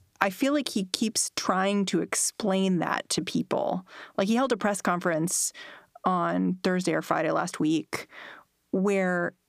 I feel like he keeps trying to explain that to people. Like he held a press conference on Thursday or Friday last week where